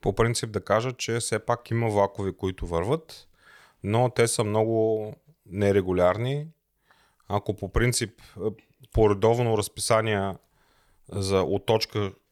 По принцип да кажа, че все пак има влакови, които върват, но те са много нерегулярни. Ако по принцип поредовно разписание за от точка